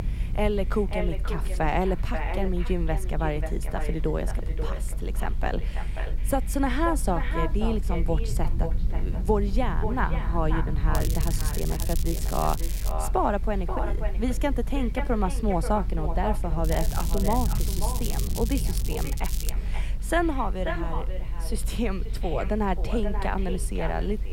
Eller kokar mitt kaffe eller packar min gymväska varje tisdag. För det är då jag ska på pass till exempel. Så att sådana här saker det är liksom vårt sätt att... Vår hjärna har ju den här, det här systemet för att vi ska spara på energi. Vi ska inte tänka på de här små sakerna och därför har vi ett automatiskt system och det är system ett. Sen har vi det här system två. Den här tänka, analysera.